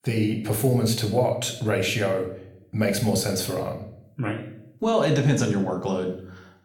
the performance to what ratio makes more sense for arm right well it depends on your workload